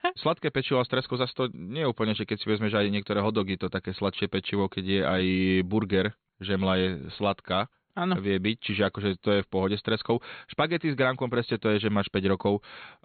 sladké pečivo a stresko, zase to nie je úplne, že keď si vezmeš aj niektoré hodogy, to také sladšie pečivo, keď je aj burger, že mla je sladká, Ano. vie byť, čiže akože to je v pohode s treskou. Špagety s gránkom preste to je, že máš 5 rokov